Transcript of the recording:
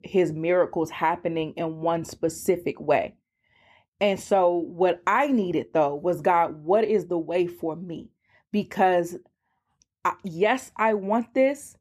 his miracles happening in one specific way. And so what I needed though was God, what is the way for me? Because I, yes, I want this